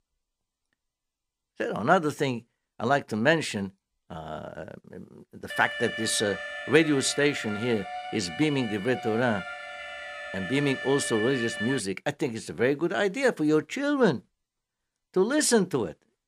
So another thing I like to mention: uh, the fact that this uh, radio station here is beaming the Vretorin and beaming also religious music. I think it's a very good idea for your children to listen to it.